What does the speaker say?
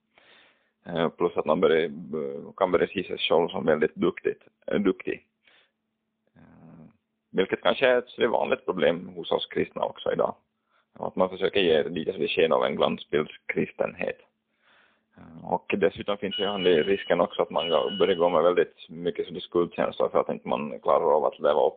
Eh, plus att man börjar, kan börja se sig själv som väldigt duktigt, duktig. Eh, vilket kanske är ett vanligt problem hos oss kristna också idag. Att man försöker ge lite så det känns av en glansbildskristenhet. Och dessutom finns ju de risken också att man börjar gå med väldigt mycket skuldkänsla för att inte man inte klarar av att leva upp